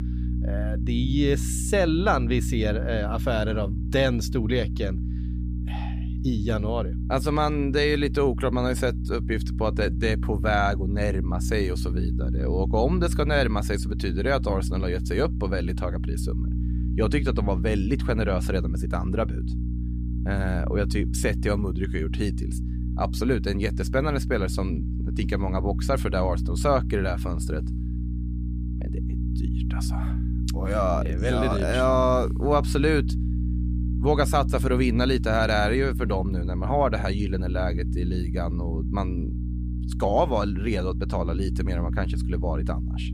eh, det är sällan vi ser eh, affärer av den storleken i januari. Alltså man, det är ju lite oklart, man har ju sett uppgifter på att det, det är på väg att närma sig och så vidare. Och om det ska närma sig så betyder det att Arsenal har gett sig upp på väldigt höga prissummer Jag tyckte att de var väldigt generösa redan med sitt andra bud. Eh, och jag har ty- sett det av gjort hittills. Absolut, en jättespännande spelare som jag tänker många boxar för Där Arsenal söker i det här fönstret. Men det är dyrt alltså. Och ja, det är väldigt ja, dyrt. Ja, och absolut. Våga satsa för att vinna lite här är det ju för dem nu när man har det här gyllene läget i ligan och man ska vara redo att betala lite mer än man kanske skulle varit annars.